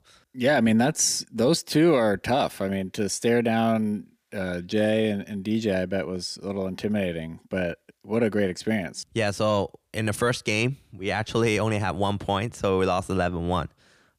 Yeah, I mean that's those two are tough. I mean to stare down uh J and, and DJ I bet was a little intimidating, but what a great experience. Yeah, so in the first game, we actually only had one point, so we lost